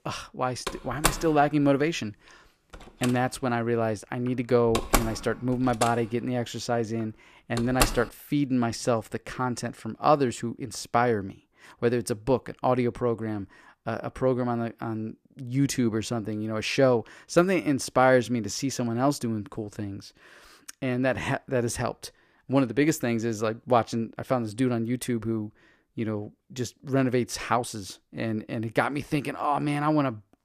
Ugh, why st- why am I still lacking motivation? And that's when I realized I need to go and I start moving my body, getting the exercise in, and then I start feeding myself the content from others who inspire me, whether it's a book, an audio program. A program on the, on YouTube or something, you know, a show, something that inspires me to see someone else doing cool things, and that ha- that has helped. One of the biggest things is like watching. I found this dude on YouTube who, you know, just renovates houses, and, and it got me thinking. Oh man, I want a